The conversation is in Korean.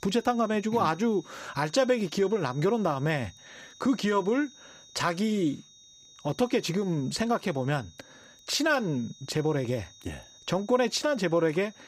부채탕감 해주고 음. 아주 알짜배기 기업을 남겨놓은 다음에 그 기업을 자기 어떻게 지금 생각해 보면 친한 재벌에게 예. 정권의 친한 재벌에게